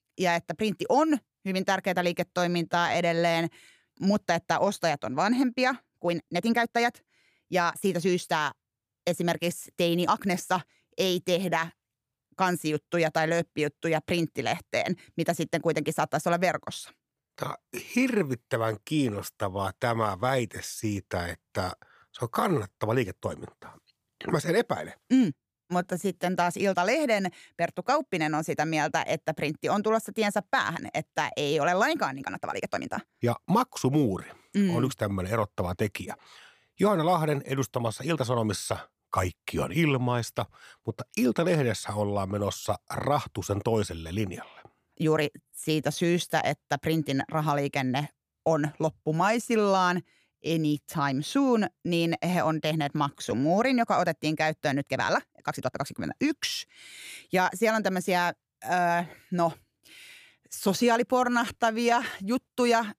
Ja että printti on hyvin tärkeää liiketoimintaa edelleen, mutta että ostajat on vanhempia kuin netin käyttäjät ja siitä syystä esimerkiksi Teini Agnessa ei tehdä kansijuttuja tai löppijuttuja printtilehteen, mitä sitten kuitenkin saattaisi olla verkossa. Tämä on hirvittävän kiinnostavaa tämä väite siitä, että se on kannattava liiketoimintaa. Mä sen epäilen. Mm. Mutta sitten taas Ilta-lehden Perttu Kauppinen on sitä mieltä, että printti on tulossa tiensä päähän, että ei ole lainkaan niin kannattavaa liiketoimintaa. Ja maksumuuri mm. on yksi tämmöinen erottava tekijä. Johanna Lahden edustamassa Iltasonomissa kaikki on ilmaista, mutta Iltalehdessä ollaan menossa rahtusen toiselle linjalle. Juuri siitä syystä, että Printin rahaliikenne on loppumaisillaan, anytime soon, niin he on tehneet maksumuurin, joka otettiin käyttöön nyt keväällä 2021. Ja siellä on tämmöisiä, öö, no, sosiaalipornahtavia juttuja